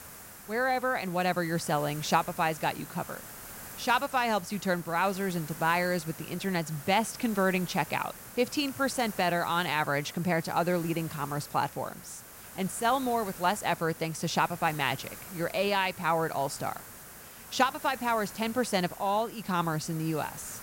Wherever and whatever you're selling, Shopify's got you covered. Shopify helps you turn browsers into buyers with the internet's best converting checkout, 15% better on average compared to other leading commerce platforms, and sell more with less effort thanks to Shopify Magic, your AI-powered all-star. Shopify powers 10% of all e-commerce in the U.S.